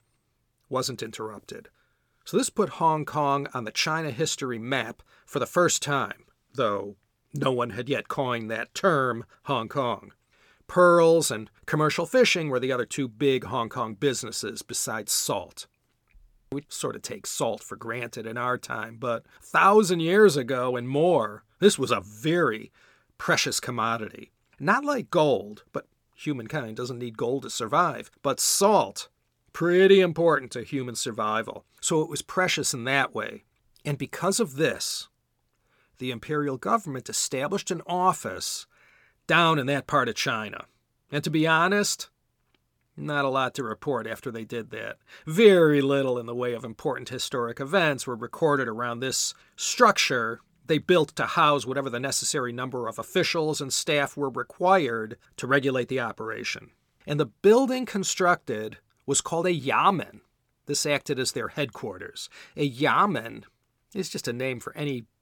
wasn't interrupted. So, this put Hong Kong on the China history map for the first time, though no one had yet coined that term Hong Kong pearls and commercial fishing were the other two big hong kong businesses besides salt. we sort of take salt for granted in our time but thousand years ago and more this was a very precious commodity not like gold but humankind doesn't need gold to survive but salt pretty important to human survival so it was precious in that way and because of this the imperial government established an office. Down in that part of China. And to be honest, not a lot to report after they did that. Very little in the way of important historic events were recorded around this structure they built to house whatever the necessary number of officials and staff were required to regulate the operation. And the building constructed was called a yamen. This acted as their headquarters. A yamen is just a name for any